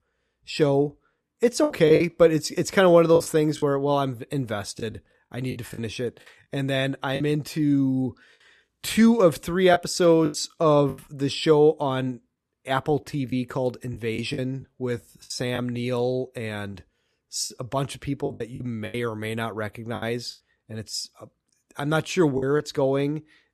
show. It's okay, but it's it's kind of one of those things where well I'm invested, I need to finish it. And then I'm into two of three episodes of the show on Apple TV called Invasion with Sam Neill and a bunch of people that you may or may not recognize and it's I'm not sure where it's going.